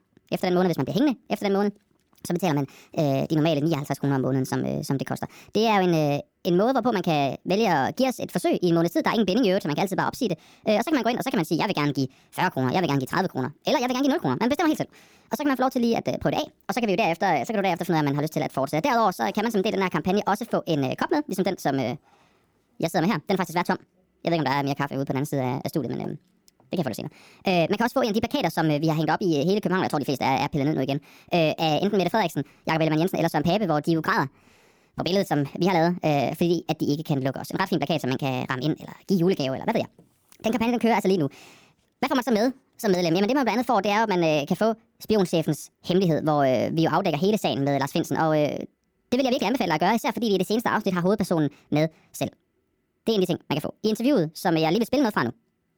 efter den måned, hvis man bliver hængende efter den måned, så betaler man øh, de normale 59 kroner om måneden, som, øh, som det koster. Det er jo en, øh, en måde, hvorpå man kan vælge at give os et forsøg i en måneds tid. Der er ingen binding i øvrigt, så man kan altid bare opsige det. Øh, og så kan man gå ind, og så kan man sige, at jeg vil gerne give 40 kroner, jeg vil gerne give 30 kroner, eller jeg vil gerne give 0 kroner. Man bestemmer helt selv. Og så kan man få lov til lige at øh, prøve det af, og så kan vi jo derefter øh, så kan du derefter finde ud af, at man har lyst til at fortsætte. Derudover så kan man som del af den her kampagne også få en øh, kop med, ligesom den, som. Øh, jeg sidder med her. Den er faktisk desværre tom. Jeg ved ikke, om der er mere kaffe ude på den anden side af studiet, men øhm, det kan jeg få det senere. Øh, man kan også få en af de plakater, som vi har hængt op i hele København, og jeg tror, de fleste er, er pillet ned nu igen, øh, af enten Mette Frederiksen, Jakob Ellemann Jensen, eller Søren Pape, hvor de jo græder på billedet, som vi har lavet, øh, fordi at de ikke kan lukke os. En ret fin plakat, som man kan ramme ind eller give julegave eller hvad ved jeg. Den kampagne, den kører altså lige nu. Hvad får man så med som medlem. Jamen det man blandt andet får, det er, at man øh, kan få spionchefens hemmelighed, hvor øh, vi jo afdækker hele sagen med Lars Finsen. Og øh, det vil jeg virkelig anbefale dig at gøre, især fordi vi i det seneste afsnit har hovedpersonen med selv. Det er en af de ting, man kan få. I interviewet, som jeg lige vil spille noget fra nu,